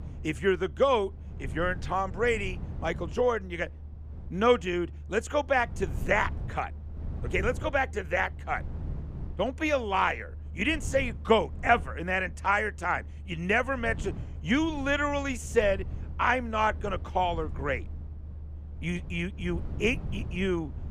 If you're the GOAT, if you're in Tom Brady, Michael Jordan, you got no, dude. Let's go back to that cut. Okay, let's go back to that cut. Don't be a liar. You didn't say "goat" ever in that entire time. You never mentioned. You literally said, "I'm not going to call her great." You, you, you, it, you uh,